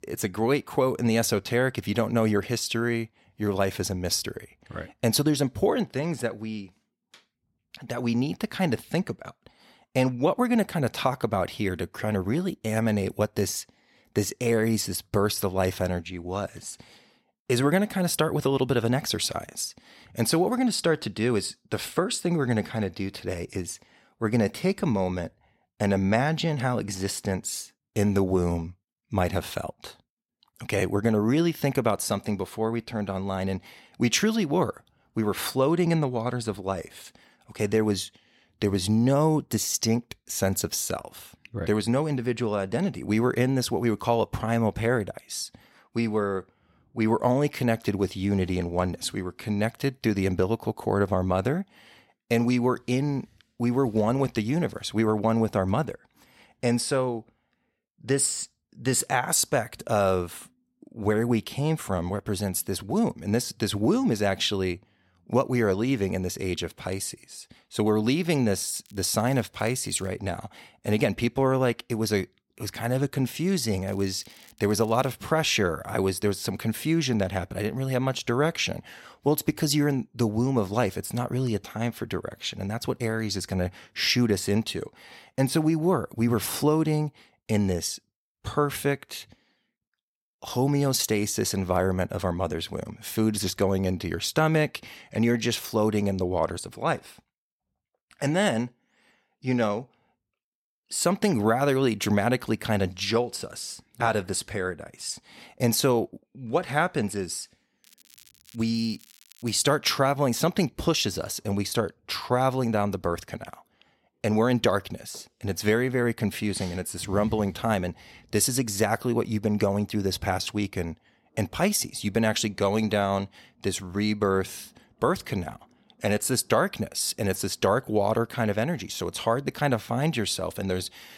it's a great quote in the esoteric if you don't know your history your life is a mystery. Right. And so there's important things that we that we need to kind of think about. And what we're going to kind of talk about here to kind of really emanate what this this Aries, this burst of life energy was, is we're going to kind of start with a little bit of an exercise. And so what we're going to start to do is the first thing we're going to kind of do today is we're going to take a moment and imagine how existence in the womb might have felt okay we're going to really think about something before we turned online and we truly were we were floating in the waters of life okay there was there was no distinct sense of self right. there was no individual identity we were in this what we would call a primal paradise we were we were only connected with unity and oneness we were connected through the umbilical cord of our mother and we were in we were one with the universe we were one with our mother and so this This aspect of where we came from represents this womb. And this, this womb is actually what we are leaving in this age of Pisces. So we're leaving this, the sign of Pisces right now. And again, people are like, it was a, it was kind of a confusing. I was, there was a lot of pressure. I was, there was some confusion that happened. I didn't really have much direction. Well, it's because you're in the womb of life. It's not really a time for direction. And that's what Aries is going to shoot us into. And so we were, we were floating in this, perfect homeostasis environment of our mother's womb food is just going into your stomach and you're just floating in the waters of life and then you know something rather really dramatically kind of jolts us out of this paradise and so what happens is we we start traveling something pushes us and we start traveling down the birth canal and we're in darkness and it's very very confusing and it's this rumbling time and this is exactly what you've been going through this past week and in, in pisces you've been actually going down this rebirth birth canal and it's this darkness and it's this dark water kind of energy so it's hard to kind of find yourself and there's